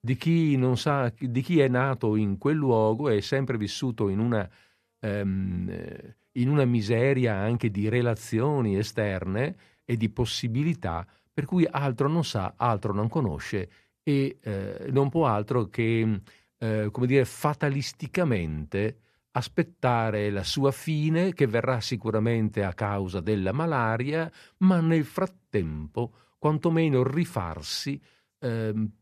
di chi, non sa, di chi è nato in quel luogo e è sempre vissuto in una, ehm, in una miseria anche di relazioni esterne e di possibilità, per cui altro non sa, altro non conosce e eh, non può altro che eh, come dire, fatalisticamente aspettare la sua fine, che verrà sicuramente a causa della malaria, ma nel frattempo quantomeno rifarsi